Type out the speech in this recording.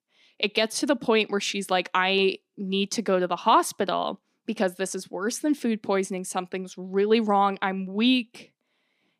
it gets to the point where she's like, I need to go to the hospital because this is worse than food poisoning. Something's really wrong. I'm weak